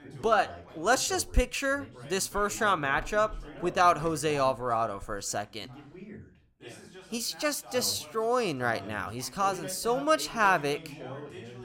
But let's just picture this first round matchup without Jose Alvarado for a second. He's just destroying right now. He's causing so much havoc